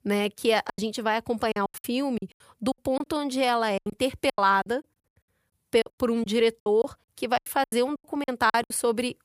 né? Que a gente vai acompanhar o filme do ponto onde ela é interpelada por um diretor que vai fazer um documentário sobre